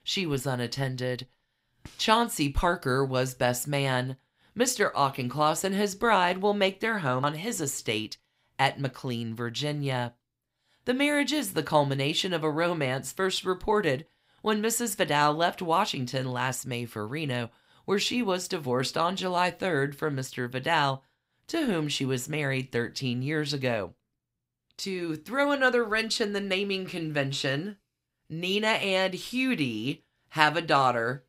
She was unattended. Chauncey Parker was best man. Mr. Auchincloss and his bride will make their home on his estate at McLean, Virginia. The marriage is the culmination of a romance first reported when Mrs. Vidal left Washington last May for Reno, where she was divorced on July 3rd from Mr. Vidal, to whom she was married 13 years ago. To throw another wrench in the naming convention, Nina and Hughie have a daughter,